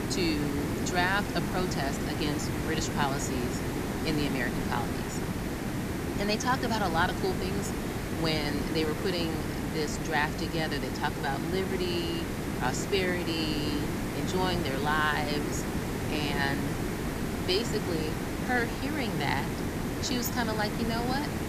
to draft a protest against british policies in the american colonies and they talked about a lot of cool things when they were putting this draft together. They talked about liberty, prosperity, enjoying their lives. And basically, her hearing that, she was kind of like, you know what?